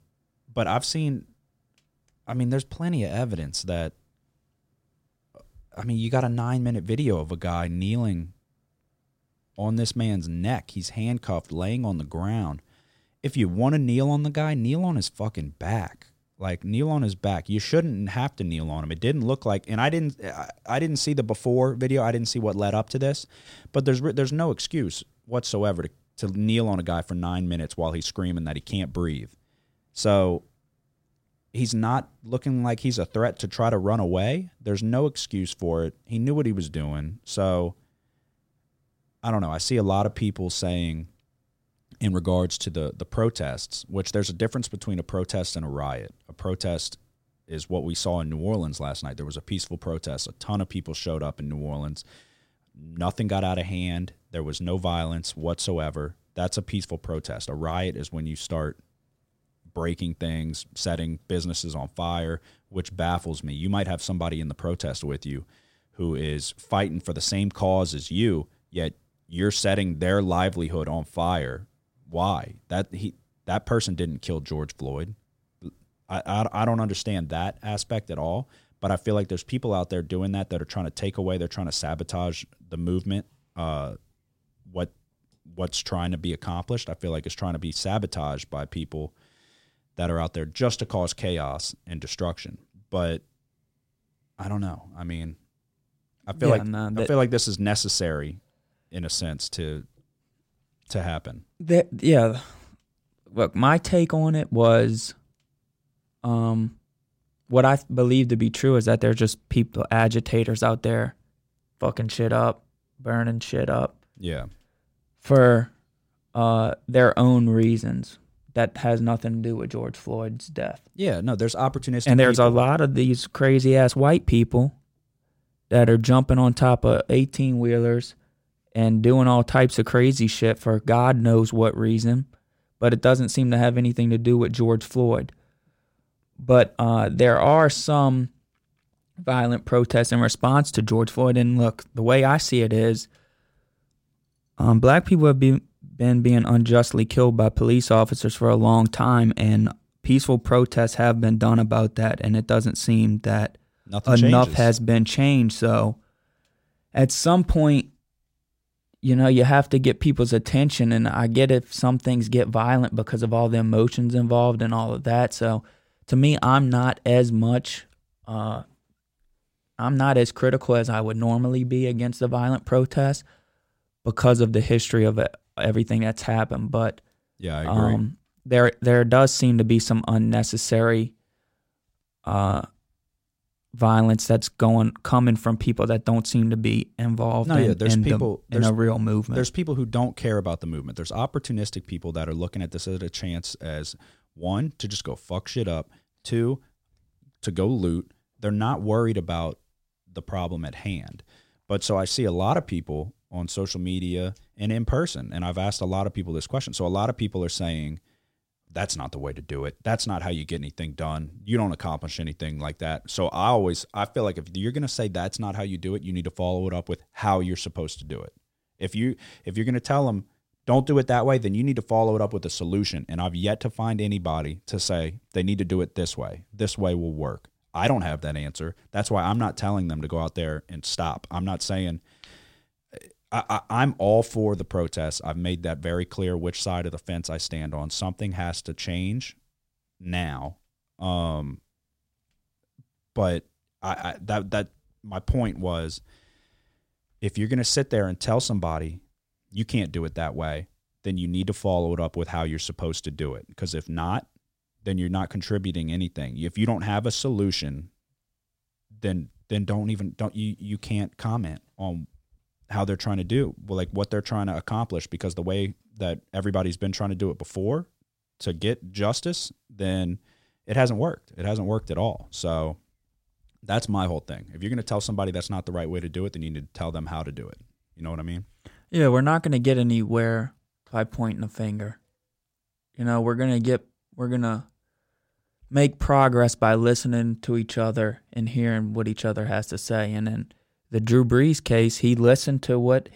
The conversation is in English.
but I've seen, I mean, there's plenty of evidence that, I mean, you got a nine minute video of a guy kneeling on this man's neck, he's handcuffed, laying on the ground. If you want to kneel on the guy, kneel on his fucking back. Like kneel on his back. You shouldn't have to kneel on him. It didn't look like, and I didn't, I, I didn't see the before video. I didn't see what led up to this, but there's there's no excuse whatsoever to, to kneel on a guy for nine minutes while he's screaming that he can't breathe. So he's not looking like he's a threat to try to run away. There's no excuse for it. He knew what he was doing. So I don't know. I see a lot of people saying. In regards to the, the protests, which there's a difference between a protest and a riot. A protest is what we saw in New Orleans last night. There was a peaceful protest. A ton of people showed up in New Orleans. Nothing got out of hand. There was no violence whatsoever. That's a peaceful protest. A riot is when you start breaking things, setting businesses on fire, which baffles me. You might have somebody in the protest with you who is fighting for the same cause as you, yet you're setting their livelihood on fire why that he, that person didn't kill george floyd I, I, I don't understand that aspect at all but i feel like there's people out there doing that that are trying to take away they're trying to sabotage the movement uh what what's trying to be accomplished i feel like it's trying to be sabotaged by people that are out there just to cause chaos and destruction but i don't know i mean i feel yeah, like no, that, i feel like this is necessary in a sense to to happen. The, yeah. Look, my take on it was um what I believe to be true is that there's just people, agitators out there fucking shit up, burning shit up. Yeah. For uh their own reasons that has nothing to do with George Floyd's death. Yeah, no, there's opportunistic. And there's people- a lot of these crazy ass white people that are jumping on top of eighteen wheelers. And doing all types of crazy shit for God knows what reason, but it doesn't seem to have anything to do with George Floyd. But uh, there are some violent protests in response to George Floyd. And look, the way I see it is um, black people have be- been being unjustly killed by police officers for a long time, and peaceful protests have been done about that. And it doesn't seem that Nothing enough changes. has been changed. So at some point, you know, you have to get people's attention, and I get if some things get violent because of all the emotions involved and all of that. So, to me, I'm not as much, uh, I'm not as critical as I would normally be against the violent protest because of the history of everything that's happened. But yeah, I agree. Um, there there does seem to be some unnecessary. Uh, violence that's going coming from people that don't seem to be involved no, in, yeah, there's in, people, the, in there's, a real movement. There's people who don't care about the movement. There's opportunistic people that are looking at this as a chance as one to just go fuck shit up, two to go loot. They're not worried about the problem at hand. But so I see a lot of people on social media and in person and I've asked a lot of people this question. So a lot of people are saying that's not the way to do it. That's not how you get anything done. You don't accomplish anything like that. So I always I feel like if you're going to say that's not how you do it, you need to follow it up with how you're supposed to do it. If you if you're going to tell them don't do it that way, then you need to follow it up with a solution and I've yet to find anybody to say they need to do it this way. This way will work. I don't have that answer. That's why I'm not telling them to go out there and stop. I'm not saying I, I'm all for the protests. I've made that very clear which side of the fence I stand on. Something has to change now. Um, but I, I that that my point was, if you're going to sit there and tell somebody you can't do it that way, then you need to follow it up with how you're supposed to do it. Because if not, then you're not contributing anything. If you don't have a solution, then then don't even don't you you can't comment on how they're trying to do well like what they're trying to accomplish because the way that everybody's been trying to do it before to get justice, then it hasn't worked. It hasn't worked at all. So that's my whole thing. If you're gonna tell somebody that's not the right way to do it, then you need to tell them how to do it. You know what I mean? Yeah, we're not gonna get anywhere by pointing a finger. You know, we're gonna get we're gonna make progress by listening to each other and hearing what each other has to say and then the drew brees case he listened to what